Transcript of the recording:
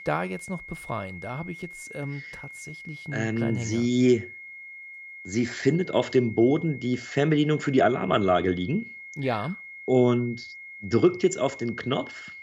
da jetzt noch befreien? Da habe ich jetzt ähm, tatsächlich einen ähm, kleinen sie sie findet auf dem boden die fernbedienung für die alarmanlage liegen ja und drückt jetzt auf den knopf